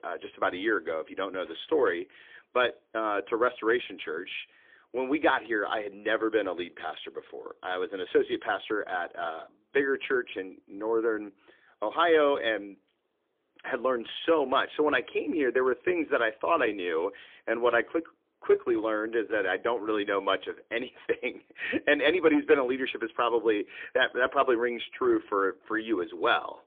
uh, just about a year ago if you don't know the story but uh, to restoration church when we got here i had never been a lead pastor before i was an associate pastor at a bigger church in northern ohio and had learned so much so when i came here there were things that i thought i knew and what i clicked Quickly learned is that I don't really know much of anything. and anybody who's been in leadership is probably that, that probably rings true for for you as well.